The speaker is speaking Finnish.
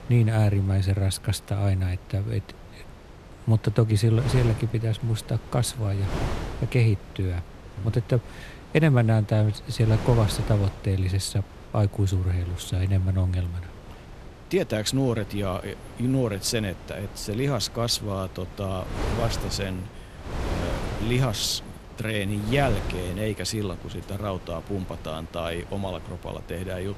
niin äärimmäisen raskasta aina, että, että, mutta toki sielläkin pitäisi muistaa kasvaa ja, ja kehittyä. Mm-hmm. Mutta että enemmän näen siellä kovassa tavoitteellisessa aikuisurheilussa enemmän ongelmana tietääkö nuoret ja, ja nuoret sen, että, et se lihas kasvaa tota vasta sen ö, lihastreenin jälkeen, eikä silloin kun sitä rautaa pumpataan tai omalla kropalla tehdään